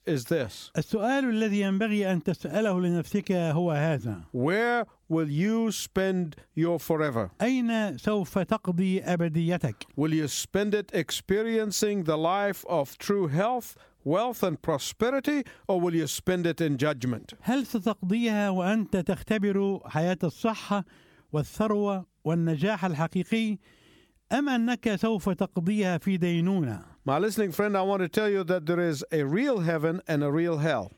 is this السؤال الذي ينبغي ان تساله لنفسك هو هذا Where will you spend your forever اين سوف تقضي ابديتك Will you spend it experiencing the life of true health Wealth and prosperity, or will you spend it in judgment? هل ستقضيها وأنت تختبر حياة الصحة والثروة والنجاح الحقيقي أم أنك سوف تقضيها في دينونا؟ My listening friend, I want to tell you that there is a real heaven and a real hell.